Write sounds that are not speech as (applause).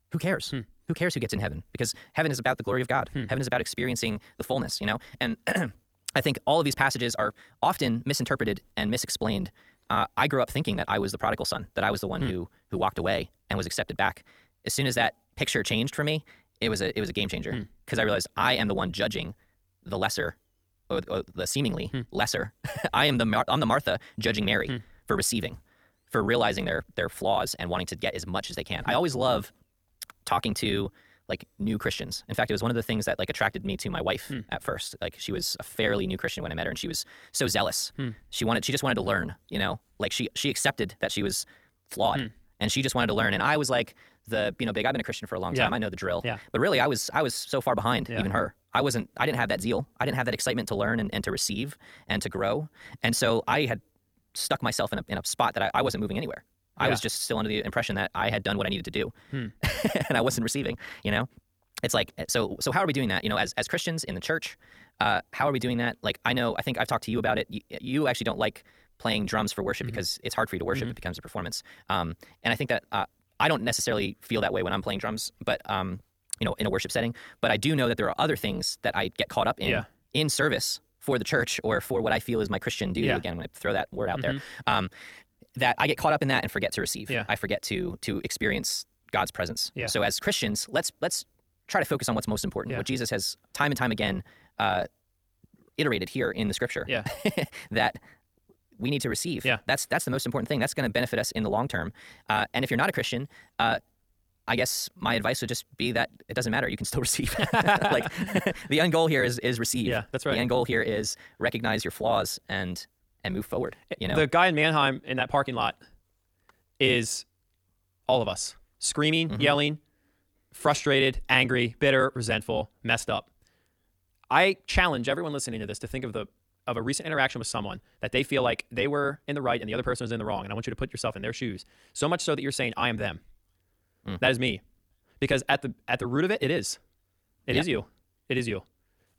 who cares? Hmm. Who cares who gets in heaven? Because heaven is about the glory of God, hmm. heaven is about experiencing the fullness, you know? And (clears throat) I think all of these passages are often misinterpreted and misexplained. Uh, I grew up thinking that I was the prodigal son, that I was the one hmm. who, who walked away and was accepted back. As soon as that picture changed for me, it was a it was a game changer because hmm. I realized I am the one judging the lesser, or, or the seemingly hmm. lesser. (laughs) I am the Mar- I'm the Martha judging Mary hmm. for receiving for realizing their their flaws and wanting to get as much as they can. I always love talking to like new Christians. In fact, it was one of the things that like attracted me to my wife mm. at first. Like she was a fairly new Christian when I met her and she was so zealous. Mm. She wanted she just wanted to learn, you know. Like she she accepted that she was flawed mm. and she just wanted to learn and I was like the you know big I've been a Christian for a long time. Yeah. I know the drill. Yeah. But really I was I was so far behind yeah. even her. I wasn't I didn't have that zeal. I didn't have that excitement to learn and, and to receive and to grow. And so I had stuck myself in a in a spot that I, I wasn't moving anywhere. I yeah. was just still under the impression that I had done what I needed to do hmm. (laughs) and I wasn't receiving. You know? It's like so so, how are we doing that? you know, as as Christians in the church, uh, how are we doing that? Like I know I think I've talked to you about it. you, you actually don't like playing drums for worship mm-hmm. because it's hard for you to worship, mm-hmm. it becomes a performance. Um, and I think that uh, I don't necessarily feel that way when I'm playing drums, but um, you know, in a worship setting, but I do know that there are other things that I get caught up in yeah. in service. For the church, or for what I feel is my Christian duty—again, yeah. I'm going to throw that word out mm-hmm. there—that um, I get caught up in that and forget to receive. Yeah. I forget to to experience God's presence. Yeah. So, as Christians, let's let's try to focus on what's most important. Yeah. What Jesus has time and time again uh, iterated here in the Scripture—that yeah. (laughs) We need to receive. Yeah, that's that's the most important thing. That's going to benefit us in the long term. Uh, and if you're not a Christian, uh, I guess my advice would just be that it doesn't matter. You can still receive. (laughs) (laughs) like (laughs) the end goal here is is receive. Yeah, that's right. The end goal here is recognize your flaws and and move forward. You know, the guy in Mannheim in that parking lot is all of us screaming, mm-hmm. yelling, frustrated, angry, bitter, resentful, messed up. I challenge everyone listening to this to think of the of a recent interaction with someone that they feel like they were in the right and the other person was in the wrong and I want you to put yourself in their shoes. So much so that you're saying I am them. Mm. That is me. Because at the at the root of it it is. It yeah. is you. It is you.